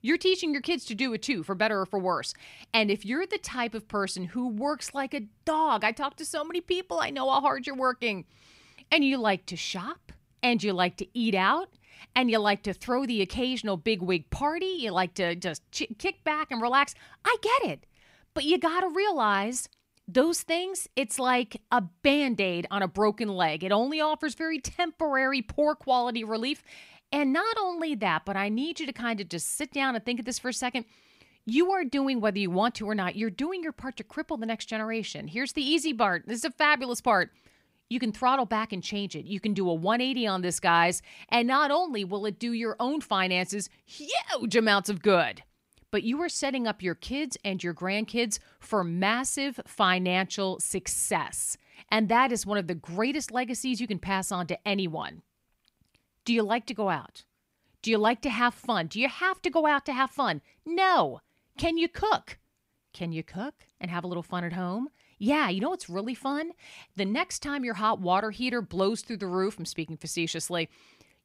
you're teaching your kids to do it too, for better or for worse. And if you're the type of person who works like a dog, I talk to so many people, I know how hard you're working. And you like to shop, and you like to eat out, and you like to throw the occasional big wig party, you like to just kick back and relax. I get it. But you gotta realize those things, it's like a band aid on a broken leg. It only offers very temporary, poor quality relief. And not only that, but I need you to kind of just sit down and think of this for a second. You are doing, whether you want to or not, you're doing your part to cripple the next generation. Here's the easy part this is a fabulous part. You can throttle back and change it. You can do a 180 on this, guys. And not only will it do your own finances huge amounts of good. But you are setting up your kids and your grandkids for massive financial success. And that is one of the greatest legacies you can pass on to anyone. Do you like to go out? Do you like to have fun? Do you have to go out to have fun? No. Can you cook? Can you cook and have a little fun at home? Yeah. You know what's really fun? The next time your hot water heater blows through the roof, I'm speaking facetiously.